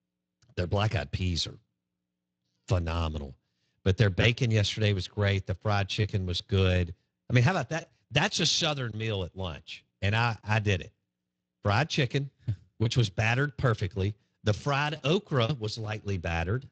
their black-eyed peas are phenomenal. But their bacon yesterday was great. The fried chicken was good. I mean, how about that? That's a southern meal at lunch, and I I did it. Fried chicken, which was battered perfectly. The fried okra was lightly battered